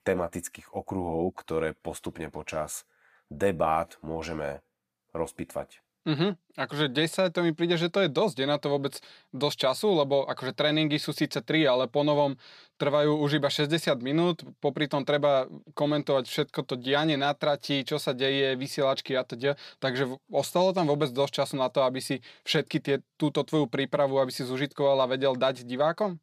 tematických okruhov, ktoré postupne počas debát môžeme rozpitvať. Mhm, uh-huh. akože 10, to mi príde, že to je dosť, je na to vôbec dosť času, lebo akože tréningy sú síce 3, ale po novom trvajú už iba 60 minút, popri tom treba komentovať všetko to dianie na trati, čo sa deje, vysielačky a tak, de- takže ostalo tam vôbec dosť času na to, aby si všetky tie, túto tvoju prípravu, aby si zužitkoval a vedel dať divákom?